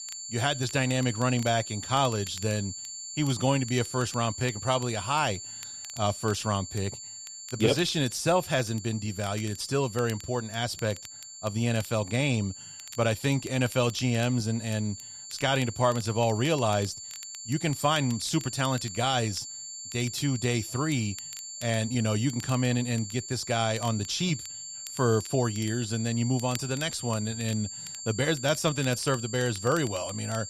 you had this dynamic running back in college then he was going to be a first round pick and probably a high uh, first round pick the yep. position itself hasn't been devalued it's still a very important aspect of the nfl game but i think nfl gms and, and scouting departments have all realized you can find super talented guys day two day three and you know you can come in and, and get this guy on the cheap for four years, and then you move on to the next one, and, and the Bears—that's something that served the Bears very well. I mean, our